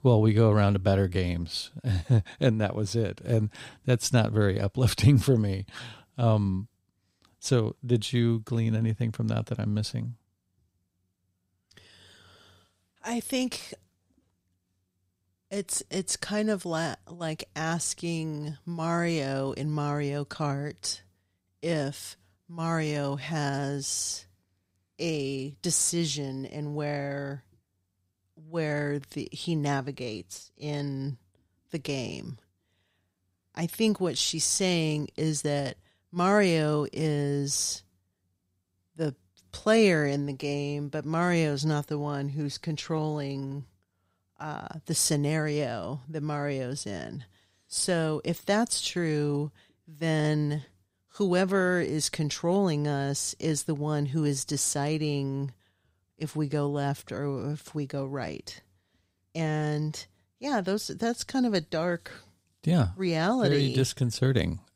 "Well, we go around to better games," and that was it. And that's not very uplifting for me. Um, so, did you glean anything from that that I'm missing? I think it's it's kind of la- like asking mario in mario kart if mario has a decision in where where the, he navigates in the game i think what she's saying is that mario is the player in the game but mario's not the one who's controlling uh, the scenario that Mario's in. So if that's true, then whoever is controlling us is the one who is deciding if we go left or if we go right. And yeah, those that's kind of a dark, yeah, reality. Very disconcerting.